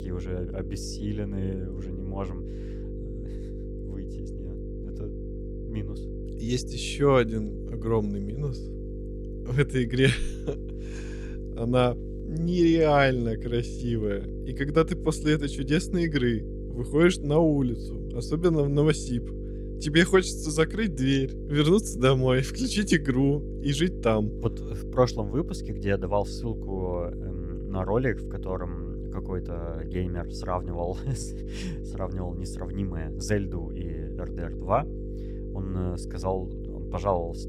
уже обессиленные, уже не можем выйти из нее, это минус, есть еще один огромный минус в этой игре. <с <с Она нереально красивая. И когда ты после этой чудесной игры выходишь на улицу, особенно в новосип. Тебе хочется закрыть дверь, вернуться домой, включить игру и жить там. Вот в прошлом выпуске, где я давал ссылку на ролик, в котором какой-то геймер сравнивал сравнивал несравнимые Зельду и РДР2. Он сказал, он пожаловался